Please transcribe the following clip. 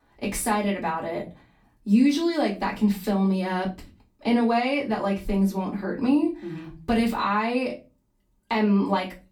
excited about it usually like that can fill me up in a way that like things won't hurt me mm-hmm. but if i am like